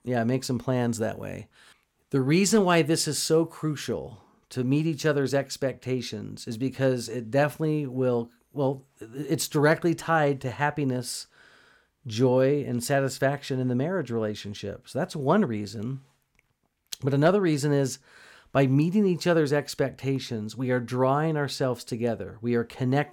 Yeah, make some plans that way. The reason why this is so crucial to meet each other's expectations is because it definitely will, well, it's directly tied to happiness, joy, and satisfaction in the marriage relationship. So that's one reason. But another reason is by meeting each other's expectations, we are drawing ourselves together, we are